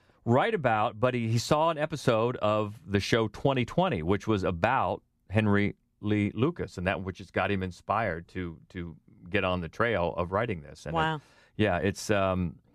write about but he, he saw an episode of the show 2020 which was about Henry Lee Lucas and that which has got him inspired to to get on the trail of writing this and wow. it, yeah it's um,